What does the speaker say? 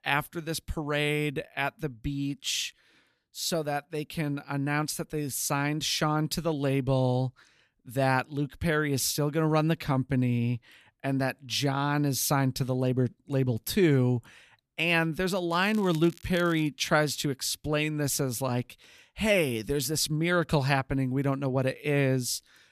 after this parade at the beach so that they can announce that they signed sean to the label that luke perry is still going to run the company and that John is signed to the labor, label too. And there's a line where Luke Perry tries to explain this as, like, hey, there's this miracle happening. We don't know what it is,